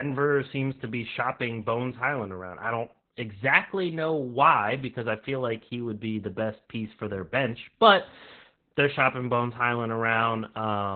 seems to be shopping Bones Highland around. I don't exactly know why because I feel like he would be the best piece for their bench. But they're shopping Bones Highland around.